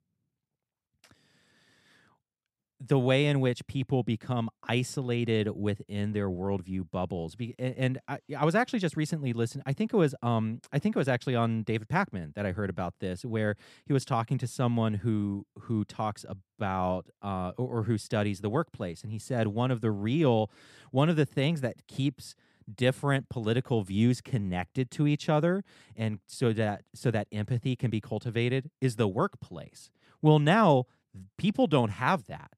the way in which people become isolated within their worldview bubbles and i was actually just recently listening i think it was, um, I think it was actually on david packman that i heard about this where he was talking to someone who, who talks about uh, or, or who studies the workplace and he said one of the real one of the things that keeps different political views connected to each other and so that so that empathy can be cultivated is the workplace well now people don't have that